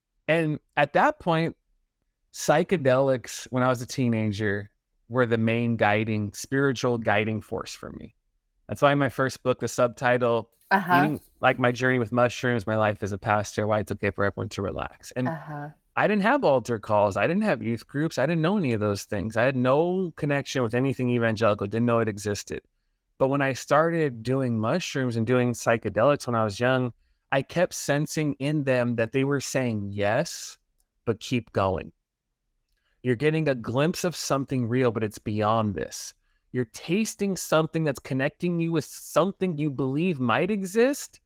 And at that point, psychedelics, when I was a teenager, were the main guiding, spiritual guiding force for me. That's why in my first book, the subtitle, uh-huh. Eating, like my journey with mushrooms, my life as a pastor, why it's okay for everyone to relax. And uh-huh. I didn't have altar calls. I didn't have youth groups. I didn't know any of those things. I had no connection with anything evangelical, didn't know it existed. But when I started doing mushrooms and doing psychedelics when I was young, I kept sensing in them that they were saying yes, but keep going. You're getting a glimpse of something real, but it's beyond this you're tasting something that's connecting you with something you believe might exist